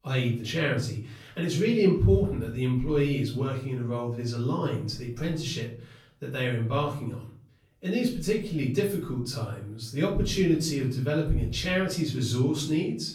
i.e., the charity. And it's really important that the employee is working in a role that is aligned to the apprenticeship that they are embarking on. In these particularly difficult times, the opportunity of developing a charity's resource needs